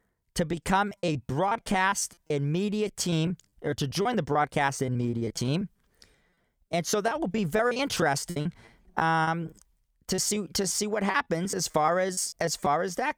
To become a broadcast and media team, or to join the broadcast and media team, and so that will be very interesting um, to see to see what happens as far as as far as that